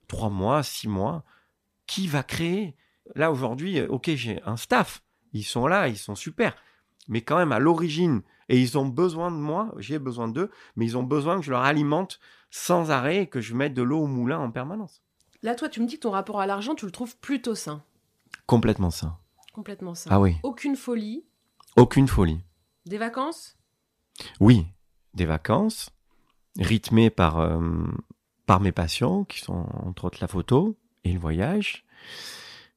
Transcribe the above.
3 mois, 6 mois, qui va créer. Là aujourd'hui, ok, j'ai un staff. Ils sont là, ils sont super, mais quand même à l'origine. Et ils ont besoin de moi. J'ai besoin d'eux, mais ils ont besoin que je leur alimente sans arrêt, et que je mette de l'eau au moulin en permanence. Là, toi, tu me dis que ton rapport à l'argent, tu le trouves plutôt sain. Complètement sain. Complètement sain. Ah oui. Aucune folie. Aucune folie. Des vacances. Oui, des vacances rythmées par euh, par mes patients, qui sont entre autres la photo et le voyage.